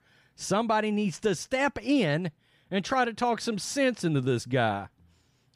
Somebody needs to step in and try to talk some sense into this guy.